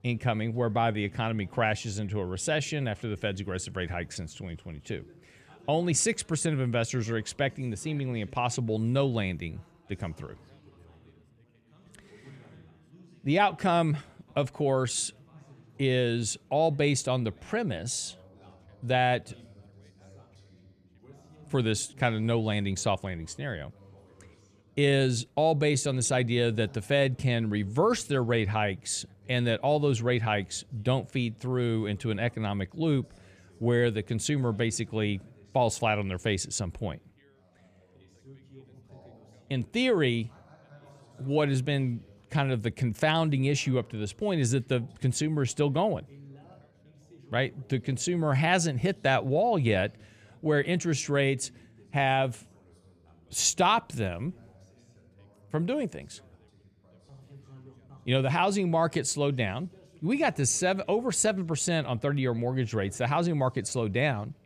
incoming, whereby the economy crashes into a recession after the Fed's aggressive rate hike since 2022. Only 6% of investors are expecting the seemingly impossible no landing to come through. The outcome, of course, is all based on the premise that for this kind of no landing, soft landing scenario, is all based on this idea that the Fed can reverse their rate hikes and that all those rate hikes don't feed through into an economic loop where the consumer basically falls flat on their face at some point. In theory, what has been Kind of the confounding issue up to this point is that the consumer is still going, right? The consumer hasn't hit that wall yet where interest rates have stopped them from doing things. You know, the housing market slowed down. We got to seven, over 7% on 30 year mortgage rates. The housing market slowed down,